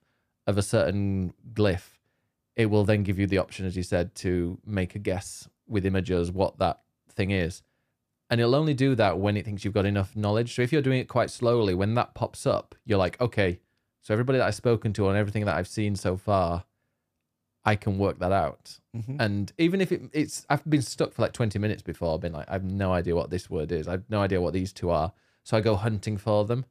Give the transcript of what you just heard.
of a certain glyph it will then give you the option as you said to make a guess with images what that thing is and it'll only do that when it thinks you've got enough knowledge so if you're doing it quite slowly when that pops up you're like okay so everybody that I've spoken to and everything that I've seen so far, I can work that out. Mm-hmm. And even if it, it's, I've been stuck for like twenty minutes before, I've been like, I have no idea what this word is. I have no idea what these two are. So I go hunting for them,